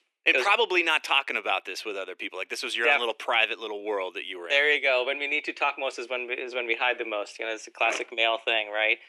And was, probably not talking about this with other people. Like, this was your yeah. own little private little world that you were there in. There you go. When we need to talk most is when we, is when we hide the most. You know, it's a classic right. male thing, right?